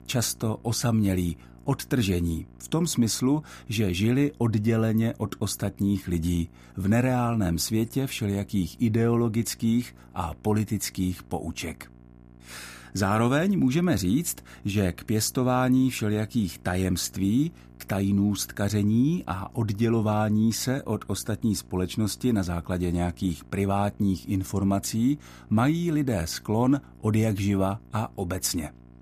často osamělí, odtržení, v tom smyslu, že žili odděleně od ostatních lidí, v nereálném světě všelijakých ideologických a politických pouček. Zároveň můžeme říct, že k pěstování všelijakých tajemství, k tajnů stkaření a oddělování se od ostatní společnosti na základě nějakých privátních informací mají lidé sklon od jak živa a obecně.